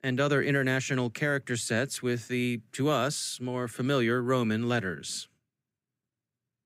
and other international character sets with the, to us, more familiar Roman letters.